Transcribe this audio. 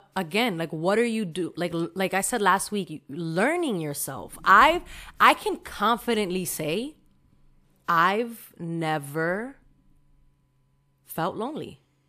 again, like what are you do? Like like I said last week, learning yourself. i I can confidently say I've never felt lonely